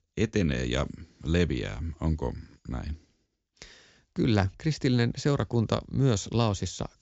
etenee ja leviää. Onko näin? Kyllä, kristillinen seurakunta myös Laosissa